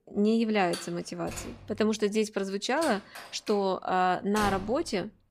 не является мотивацией, потому что здесь прозвучало, что на работе